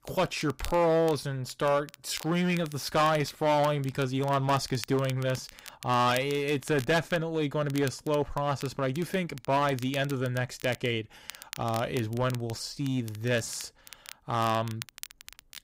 clutch your pearls and start screaming at the sky is falling because elon musk is doing this uh, it's a definitely going to be a slow process but i do think by the end of the next decade uh, is when we'll see this um,